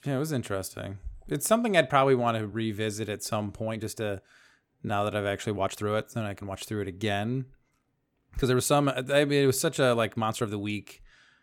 it was interesting. It's something I'd probably want to revisit at some point, just to now that I've actually watched through it, then I can watch through it again. Because there was some, I mean, it was such a like monster of the week